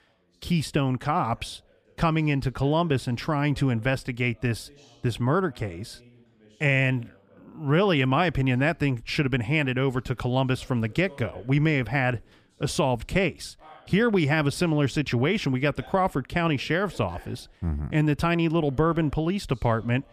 Keystone cops coming into Columbus and trying to investigate this this murder case. And really, in my opinion, that thing should have been handed over to Columbus from the get go. We may have had a solved case. Here we have a similar situation. We got the Crawford County Sheriff's Office mm-hmm. and the tiny little Bourbon Police Department